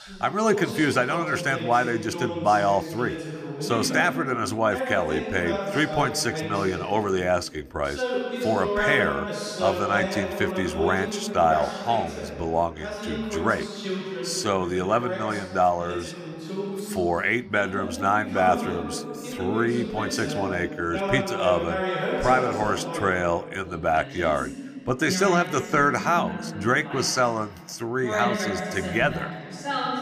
I'm really confused. I don't understand why they just didn't buy all three. So Stafford and his wife Kelly paid 3.6 million over the asking price for a pair of the 1950s ranch style homes belonging to Drake. So the 11 million dollars for eight bedrooms, nine bathrooms, 3.61 acres, pizza oven, private horse trail in the backyard. But they still have the third house. Drake was selling three houses together.